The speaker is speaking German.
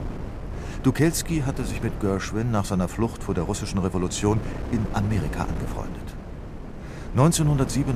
Dukelski hatte sich mit Gershwin nach seiner Flucht vor der Russischen Revolution in Amerika angefreundet.